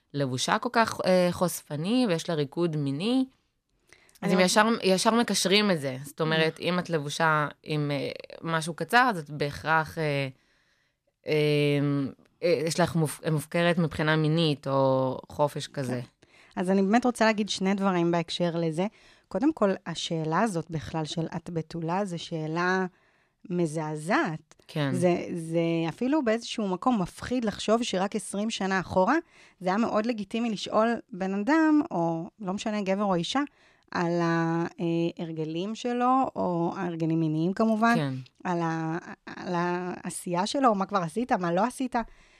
לבושה כל כך אה, חושפני, ויש לה ריקוד מיני. אז הם אני... ישר, ישר מקשרים את זה. זאת אומרת, אם את לבושה עם אה, משהו קצר, אז את בהכרח... אה, אה, יש לך מופקרת מבחינה מינית או חופש כזה. כן. אז אני באמת רוצה להגיד שני דברים בהקשר לזה. קודם כל, השאלה הזאת בכלל של את בתולה, זו שאלה מזעזעת. כן. זה, זה אפילו באיזשהו מקום מפחיד לחשוב שרק 20 שנה אחורה, זה היה מאוד לגיטימי לשאול בן אדם, או לא משנה, גבר או אישה, על ההרגלים שלו, או ההרגלים מיניים כמובן, כן. על, ה- על העשייה שלו, או מה כבר עשית, מה לא עשית.